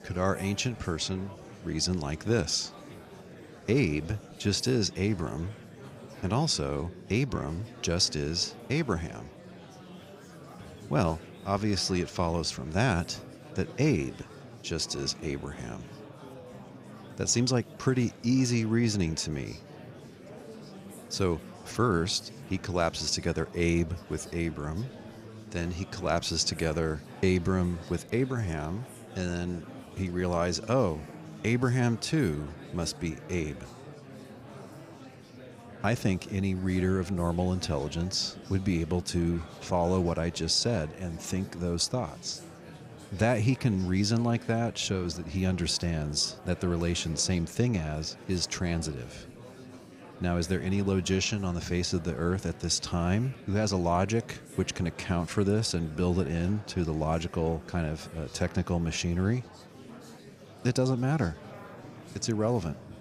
could our ancient person reason like this? Abe just is Abram. And also, Abram just is Abraham. Well, obviously, it follows from that that Abe just is Abraham. That seems like pretty easy reasoning to me. So, first, he collapses together Abe with Abram. Then he collapses together Abram with Abraham. And then he realizes, oh, Abraham too must be Abe. I think any reader of normal intelligence would be able to follow what I just said and think those thoughts. That he can reason like that shows that he understands that the relation, same thing as, is transitive. Now, is there any logician on the face of the earth at this time who has a logic which can account for this and build it into the logical kind of uh, technical machinery? It doesn't matter, it's irrelevant.